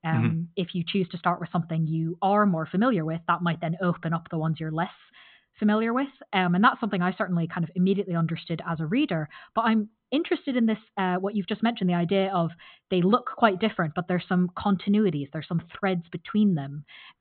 Um, mm-hmm. If you choose to start with something you are more familiar with, that might then open up the ones you're less. Familiar with, um, and that's something I certainly kind of immediately understood as a reader. But I'm interested in this. Uh, what you've just mentioned—the idea of they look quite different, but there's some continuities, there's some threads between them.